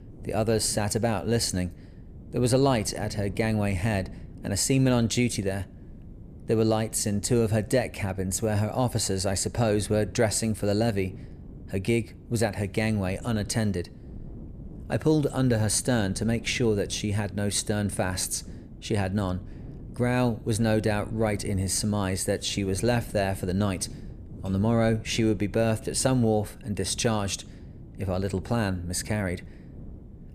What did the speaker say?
The others sat about listening. There was a light at her gangway head and a seaman on duty there. There were lights in two of her deck cabins where her officers, I suppose, were dressing for the levee. Her gig was at her gangway unattended. I pulled under her stern to make sure that she had no stern fasts. She had none. Growl was no doubt right in his surmise that she was left there for the night. On the morrow she would be berthed at some wharf and discharged, if our little plan miscarried.